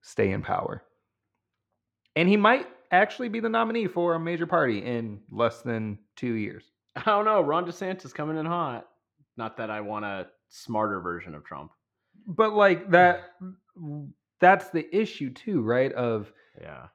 stay in power. And he might actually be the nominee for a major party in less than two years. I don't know. Ron DeSantis coming in hot. Not that I want a smarter version of Trump. But like that, yeah. that's the issue too, right? Of,